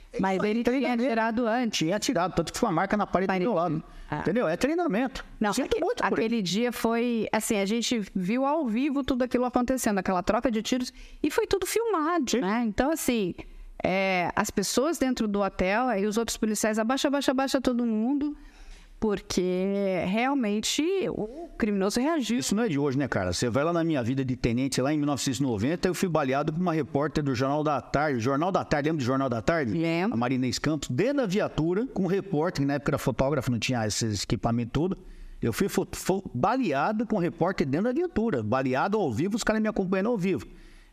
Mas eu ele tinha tirado antes. Tinha atirado, tanto que foi uma marca na parede, parede. do meu lado. Ah. Entendeu? É treinamento. Não, aquele dia foi assim: a gente viu ao vivo tudo aquilo acontecendo, aquela troca de tiros, e foi tudo filmado, Sim. né? Então, assim, é, as pessoas dentro do hotel, e os outros policiais abaixa, abaixa, abaixa todo mundo, porque realmente o criminoso reagiu. Isso não é de hoje, né, cara? Você vai lá na minha vida de tenente, sei lá em 1990, eu fui baleado por uma repórter do Jornal da Tarde, Jornal da Tarde, lembra do Jornal da Tarde? Lembra? A Marina Campos, dentro da viatura, com um repórter, que na época era fotógrafo, não tinha esses equipamentos tudo eu fui fo- fo- baleado com o repórter dentro da viatura, baleado ao vivo, os caras me acompanhando ao vivo.